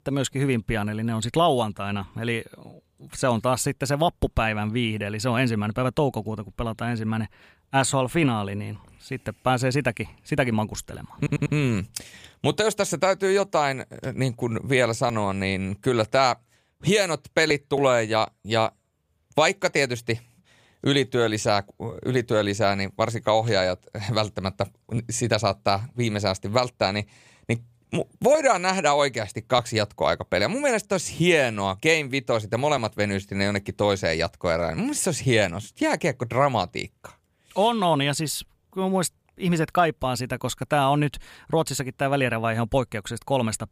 myöskin hyvin pian, eli ne on sitten lauantaina. Eli se on taas sitten se vappupäivän viihde, eli se on ensimmäinen päivä toukokuuta, kun pelataan ensimmäinen SHL-finaali, niin sitten pääsee sitäkin, sitäkin makustelemaan. Hmm. Mutta jos tässä täytyy jotain niin vielä sanoa, niin kyllä tämä... Hienot pelit tulee ja, ja vaikka tietysti ylityö lisää, ylityö lisää, niin varsinkaan ohjaajat välttämättä, sitä saattaa viimeisäästi välttää, niin, niin voidaan nähdä oikeasti kaksi jatkoaikapeliä. Mun, jatkoa Mun mielestä se olisi hienoa, game vitoisit ja molemmat ne jonnekin toiseen jatkoerään. Mun mielestä se olisi hienoa. Jääkiekko dramatiikkaa. On on, ja siis kun mä muistin ihmiset kaipaa sitä, koska tämä on nyt Ruotsissakin tämä välierävaihe on poikkeuksesta kolmesta